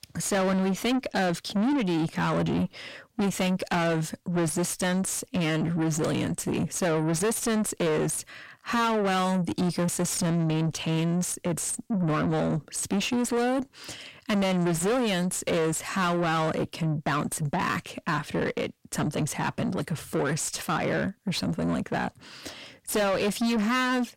So, when we think of community ecology, we think of resistance and resiliency. So, resistance is how well the ecosystem maintains its normal species load. And then, resilience is how well it can bounce back after it, something's happened, like a forest fire or something like that. So, if you have